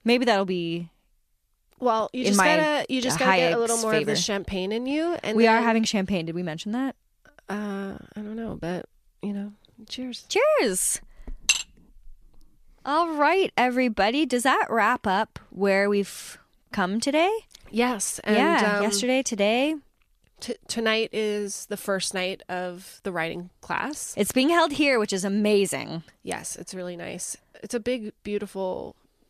Maybe that'll be. Well, you just my, gotta you just gotta get a little more favor. of the champagne in you. And we then, are having champagne. Did we mention that? Uh, I don't know, but you know cheers cheers all right everybody does that wrap up where we've come today yes and yeah, um, yesterday today t- tonight is the first night of the writing class it's being held here which is amazing yes it's really nice it's a big beautiful